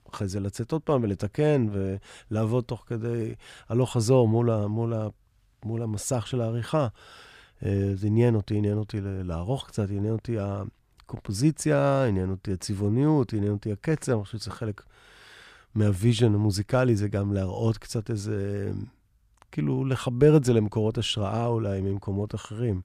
זה לצאת עוד פעם ולתקן, ולעבוד תוך כדי הלוך חזור מול, ה... מול, ה... מול המסך של העריכה. זה עניין אותי, עניין אותי לערוך קצת, עניין אותי הקופוזיציה, עניין אותי הצבעוניות, עניין אותי הקצר, אני חושב שזה חלק מהוויז'ן המוזיקלי, זה גם להראות קצת איזה, כאילו לחבר את זה למקורות השראה אולי ממקומות אחרים.